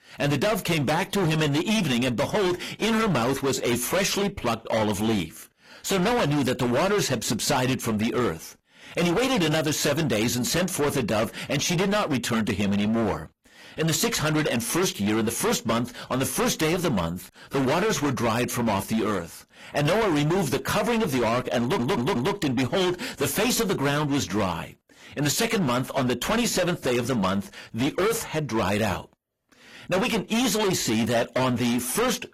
And the dove came back to him in the evening, and behold, in her mouth was a freshly plucked olive leaf. So Noah knew that the waters had subsided from the earth. And he waited another seven days, and sent forth a dove, and she did not return to him any more. In the six hundred and first year, in the first month, on the first day of the month, the waters were dried from off the earth. And Noah removed the covering of the ark, and looked, and behold, the face of the ground was dry. In the second month, on the twenty seventh day of the month, the earth had dried out. Now we can easily see that on the first